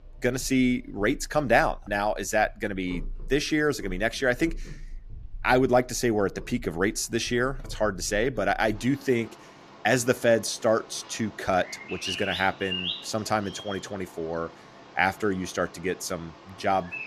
going to see rates come down. Now, is that going to be this year? Is it going to be next year? I think I would like to say we're at the peak of rates this year. It's hard to say, but I do think as the Fed starts to cut, which is going to happen sometime in 2024 after you start to get some job